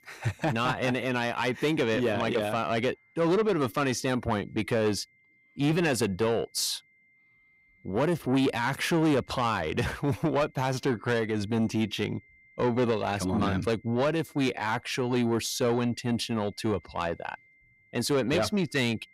Not, and, and I, I think of it yeah, from like, yeah. a, fu- like a, a little bit of a funny standpoint because even as adults what if we actually applied what pastor craig has been teaching over the last Come month. Like, what if we actually were so intentional to apply that? And so it makes yeah. me think